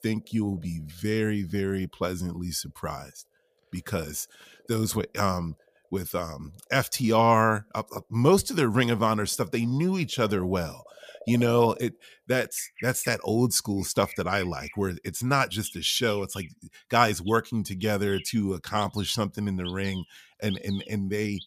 you will be very, very pleasantly surprised because those with, um, with um, FTR, uh, uh, most of their Ring of Honor stuff, they knew each other well. You know, it that's that's that old school stuff that I like, where it's not just a show. It's like guys working together to accomplish something in the ring, and and and they